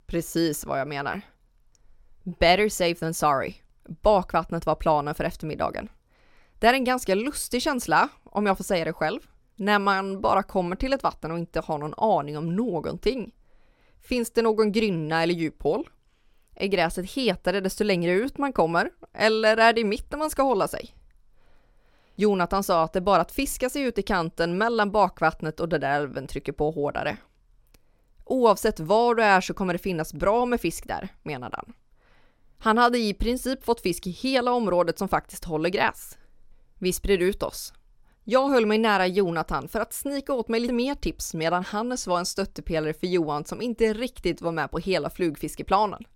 precis vad jag menar. Better safe than sorry. Bakvattnet var planen för eftermiddagen. Det är en ganska lustig känsla, om jag får säga det själv, när man bara kommer till ett vatten och inte har någon aning om någonting. Finns det någon grynna eller djuphål? Är gräset hetare desto längre ut man kommer? Eller är det i mitten man ska hålla sig? Jonathan sa att det är bara att fiska sig ut i kanten mellan bakvattnet och det där älven trycker på hårdare. Oavsett var du är så kommer det finnas bra med fisk där, menade han. Han hade i princip fått fisk i hela området som faktiskt håller gräs. Vi spred ut oss. Jag höll mig nära Jonathan för att snika åt mig lite mer tips medan Hannes var en stöttepelare för Johan som inte riktigt var med på hela flugfiskeplanen.